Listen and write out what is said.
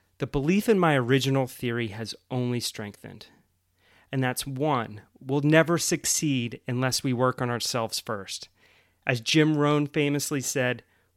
The belief in my original theory has only strengthened. And that's one, we'll never succeed unless we work on ourselves first. As Jim Rohn famously said,